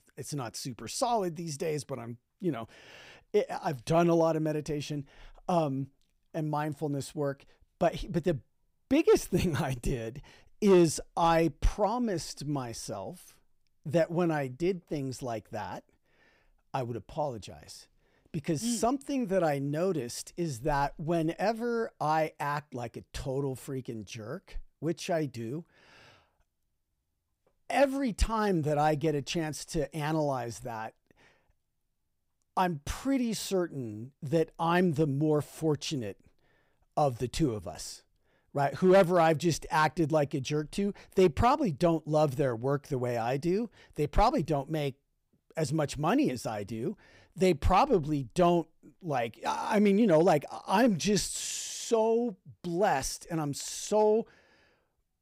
it's not super solid these days, but I'm, you know, I've done a lot of meditation, um, and mindfulness work. But, he, but the biggest thing I did is I promised myself that when I did things like that, I would apologize. Because mm. something that I noticed is that whenever I act like a total freaking jerk, which I do, every time that I get a chance to analyze that, I'm pretty certain that I'm the more fortunate of the two of us right whoever i've just acted like a jerk to they probably don't love their work the way i do they probably don't make as much money as i do they probably don't like i mean you know like i'm just so blessed and i'm so